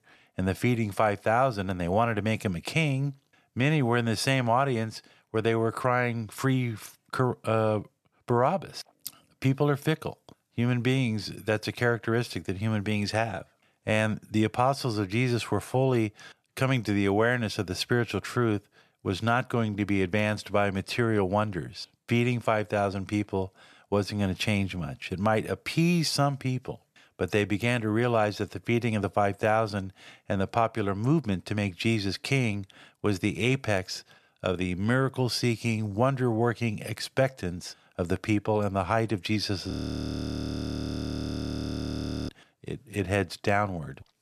and the feeding 5,000 and they wanted to make him a king, many were in the same audience where they were crying, Free uh, Barabbas. People are fickle. Human beings, that's a characteristic that human beings have. And the apostles of Jesus were fully coming to the awareness of the spiritual truth was not going to be advanced by material wonders. Feeding 5,000 people wasn't going to change much it might appease some people but they began to realize that the feeding of the five thousand and the popular movement to make jesus king was the apex of the miracle seeking wonder working expectance of the people and the height of jesus's it, it heads downward